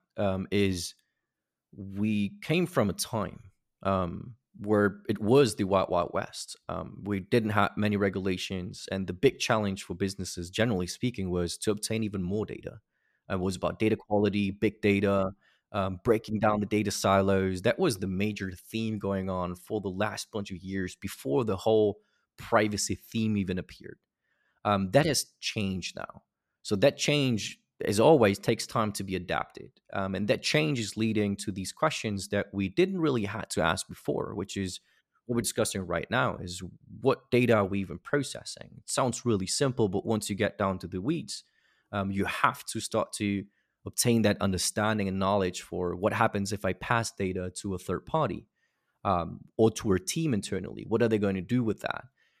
um, is. We came from a time um, where it was the Wild white, white West. Um, we didn't have many regulations. And the big challenge for businesses, generally speaking, was to obtain even more data. It was about data quality, big data, um, breaking down the data silos. That was the major theme going on for the last bunch of years before the whole privacy theme even appeared. Um, that has changed now. So that change. As always, takes time to be adapted, um, and that change is leading to these questions that we didn't really have to ask before. Which is what we're discussing right now: is what data are we even processing? It sounds really simple, but once you get down to the weeds, um, you have to start to obtain that understanding and knowledge for what happens if I pass data to a third party um, or to a team internally. What are they going to do with that?